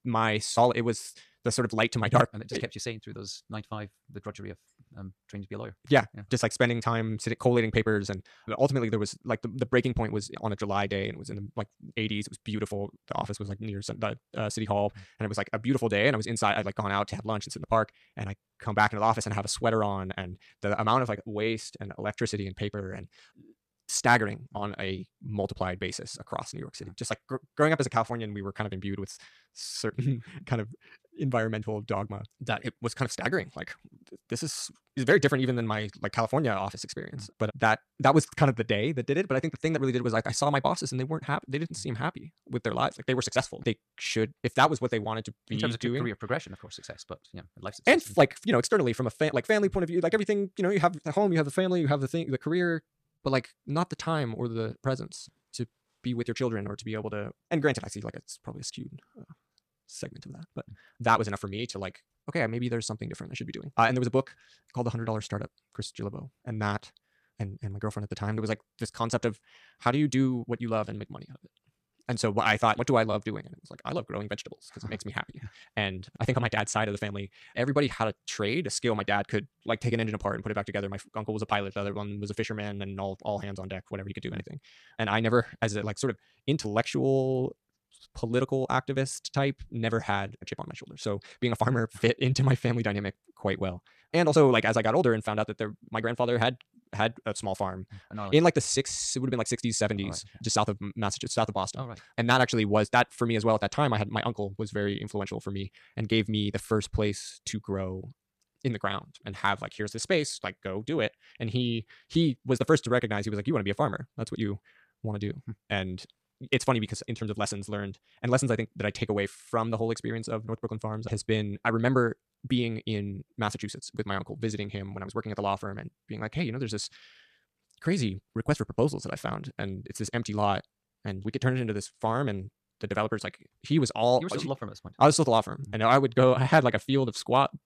my solid, It was the sort of light to my dark, and it just it, kept you sane through those nine to five, the drudgery of um, training to be a lawyer. Yeah, yeah. Just like spending time sitting collating papers, and ultimately there was like the the breaking point was on a July day, and it was in the like eighties. It was beautiful the office was like near cent- the uh, city hall mm-hmm. and it was like a beautiful day. And I was inside, I'd like gone out to have lunch and sit in the park and I come back into the office and I have a sweater on and the amount of like waste and electricity and paper and staggering mm-hmm. on a multiplied basis across New York city. Mm-hmm. Just like gr- growing up as a Californian, we were kind of imbued with certain kind of, environmental dogma that it was kind of staggering like th- this is is very different even than my like california office experience mm-hmm. but that that was kind of the day that did it but i think the thing that really did it was like i saw my bosses and they weren't happy they didn't mm-hmm. seem happy with their lives like they were successful they should if that was what they wanted to in terms of doing. career progression, of course, success, but yeah, life and f- like you know, externally from a fa- like family point of view, like everything you know, you have the home, you have the family, you have the thing, the career, but like not the time or the presence to be with your children or to be able to. And granted, I see like a, it's probably a skewed uh, segment of that, but mm-hmm. that was enough for me to like. Okay, maybe there's something different I should be doing. Uh, and there was a book called "The Hundred Dollar Startup," Chris Gillibo. and that, and and my girlfriend at the time, it was like this concept of how do you do what you love and make money out of it. And so what I thought, what do I love doing? And it was like I love growing vegetables because it uh-huh. makes me happy. Yeah. And I think on my dad's side of the family, everybody had a trade, a skill. My dad could. Like take an engine apart and put it back together. My f- uncle was a pilot. The other one was a fisherman, and all all hands on deck. Whatever he could do, anything. And I never, as a like sort of intellectual, political activist type, never had a chip on my shoulder. So being a farmer fit into my family dynamic quite well. And also, like as I got older and found out that there, my grandfather had had a small farm like- in like the six, it would have been like sixties, seventies, oh, right. okay. just South of Massachusetts, South of Boston. All oh, right. And that actually was that for me as well. At that time I had, my uncle was very influential for me and gave me the first place to grow in the ground and have like, here's this space, like go do it. And he, he was the first to recognize, he was like, you want to be a farmer. That's what you, want to do. Hmm. And it's funny because in terms of lessons learned and lessons I think that I take away from the whole experience of North Brooklyn Farms has been I remember being in Massachusetts with my uncle visiting him when I was working at the law firm and being like, "Hey, you know there's this crazy request for proposals that I found and it's this empty lot and we could turn it into this farm and the developers like he was all You were still at the law firm at this point i was still at the law firm mm-hmm. and now i would go i had like a field of squat